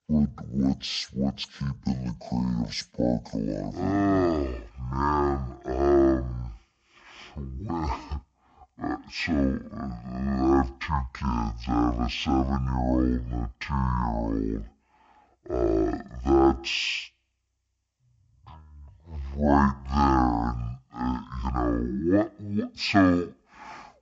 What, what's what's keeping the creative spark alive? Right oh now? man. Um, when, so I have two kids. I have a seven year old and a two year old. Uh, that's right there. And uh, you know what, what? So